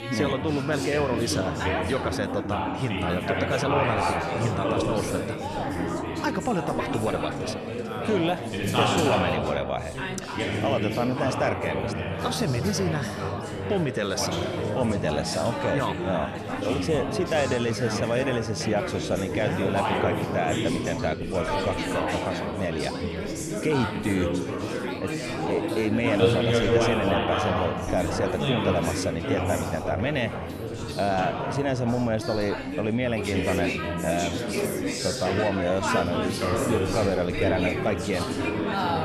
Siellä on tullut melkein euro lisää jokaiseen tota hintaan. Ja totta kai se lounarikin hinta on taas noussut. Että aika paljon tapahtuu vuodenvaihteessa. Kyllä, miten sulla meni vuodenvaihe? – Aloitetaan nyt näistä tärkeimmistä. – No se meni siinä pommitellessa. – Pommitellessa, okei. Okay. Joo. Joo. Oliko se sitä edellisessä vai edellisessä jaksossa, niin käytiin jo läpi kaikki tämä, että miten tämä vuosi 2024 kehittyy. Et ei meidän osalta siitä sen enempää, sen voi käydä sieltä kuuntelemassa, niin tietää, miten tämä menee. Sinänsä mun mielestä oli, oli mielenkiintoinen ää, tota huomio, jossain joku kaveri oli kerännyt kaikkien